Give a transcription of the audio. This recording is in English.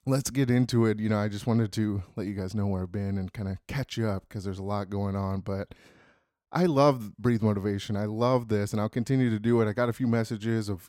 Let's get into it. You know, I just wanted to let you guys know where I've been and kind of catch you up because there's a lot going on. But I love breathe motivation. I love this, and I'll continue to do it. I got a few messages of,